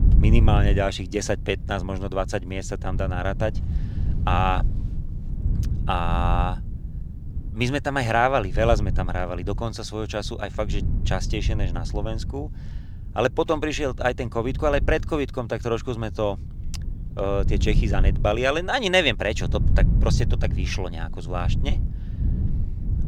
minimálne ďalších 10, 15, možno 20 miest sa tam dá narátať. A, a my sme tam aj hrávali, veľa sme tam hrávali, dokonca svojho času aj fakt, že častejšie než na Slovensku, ale potom prišiel aj ten covid ale aj pred covid tak trošku sme to e, tie Čechy zanedbali, ale ani neviem prečo, to, tak proste to tak vyšlo nejako zvláštne.